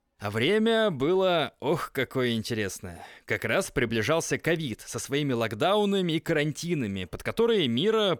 А время было, ох, какое интересное. Как раз приближался ковид со своими локдаунами и карантинами, под которые Мира